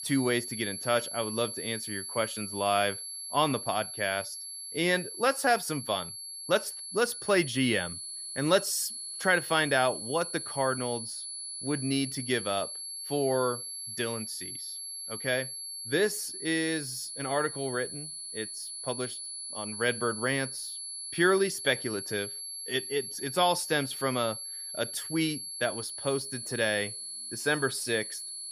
Two ways to get in touch. I would love to answer your questions live on the podcast and let's have some fun. Let's let's play GM and let's try to find out what the Cardinals would need to give up for Dylan Cease, okay? This is an article written. It's published on Redbird Rants, purely speculative. It it's it's all stems from a, a tweet that was posted today, December 6th,